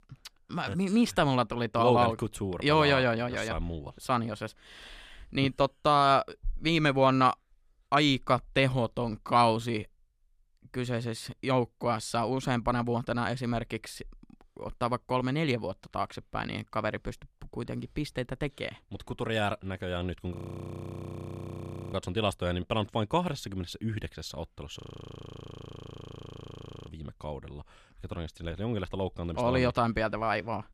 mi, mistä mulla tuli tuo Logan Loukan? Couture. Joo, joo, joo, jossain joo. Jossain muualla. Niin totta, viime vuonna aika tehoton kausi kyseisessä joukkueessa useampana vuotena esimerkiksi ottaa vaikka kolme-neljä vuotta taaksepäin, niin kaveri pystyy kuitenkin pisteitä tekee. Mut Kuturijär, näköjään nyt kun katson tilastoja, niin pelannut vain 29 ottelussa viime kaudella. Ja todennäköisesti Oli jotain pieltä vaivaa.